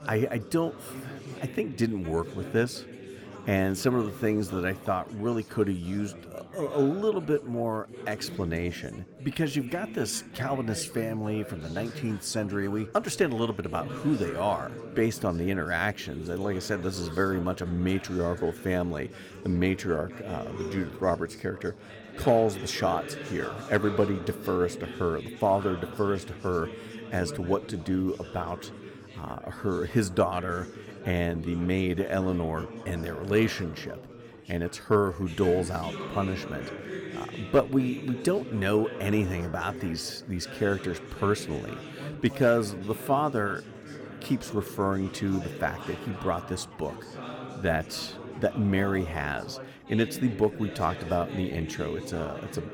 I, I don't i think didn't work with this and some of the things that i thought really could have used a, a little bit more explanation because you've got this calvinist family from the 19th century we understand a little bit about who they are based on the interactions and like i said this is very much a matriarchal family the matriarch uh, the judith roberts character Calls the shots here. Everybody defers to her. The father defers to her as to what to do about uh, her, his daughter, and the maid Eleanor and their relationship. And it's her who doles out the punishment. Uh, but we we don't know anything about these these characters personally because the father keeps referring to the fact that he brought this book that. That Mary has, and it's the book we talked about in the intro. It's a it's a